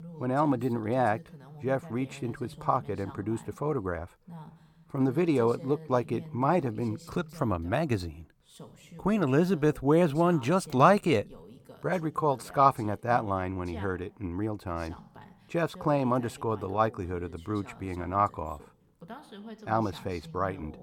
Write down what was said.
When Alma didn't react, Jeff reached into his pocket and produced a photograph. From the video, it looked like it might have been clipped from a magazine. Queen Elizabeth wears one just like it. Brad recalled scoffing at that line when he heard it in real time. Jeff's claim underscored the likelihood of the brooch being a knockoff. Alma's face brightened.